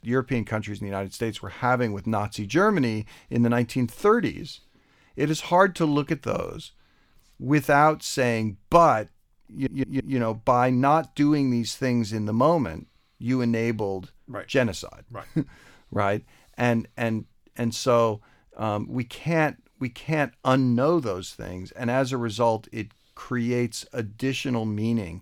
European countries in the United States were having with Nazi Germany in the 1930s. It is hard to look at those without saying, "But you know, by not doing these things in the moment, you enabled right. genocide, right. right?" And and and so um, we can't we can't unknow those things, and as a result, it creates additional meaning.